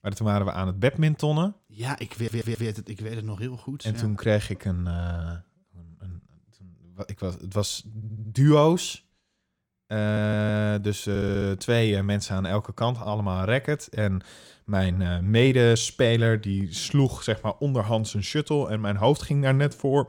Maar toen waren we aan het badmintonnen. Ja, ik weet het, ik weet het nog heel goed. En ja. toen kreeg ik een... Uh, een, een toen, wat, ik was, het was duo's. Uh, dus uh, twee uh, mensen aan elke kant, allemaal racket. En mijn uh, medespeler, die sloeg zeg maar onderhand zijn shuttle, en mijn hoofd ging daar net voor,